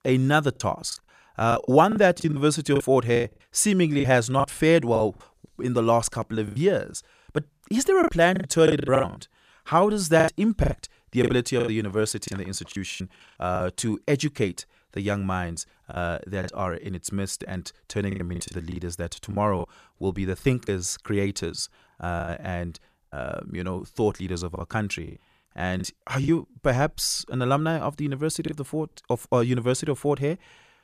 another task. Uh, one that the University of Fort Hare seemingly has not fared well in the last couple of years. But is there a plan to turn it around? How does that impact the ability of the university and the institution uh, to educate the young minds uh, that are in its midst and turning them into the leaders that tomorrow will be the thinkers, creators uh, and uh, you know, thought leaders of our country. And are you perhaps an alumni of the University of, the Fort, of uh, University of Fort Hare?